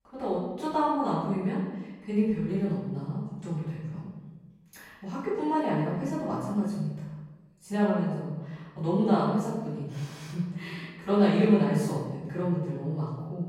그러다 어쩌다 한번안 보이면 괜히 별일은 없나 걱정도 되고요. 뭐 학교뿐만이 아니라 회사도 마찬가지입니다. 지나가면서 너무나 회사뿐인. 그러나 이름은 알수 없는 그런 분들 너무 많고,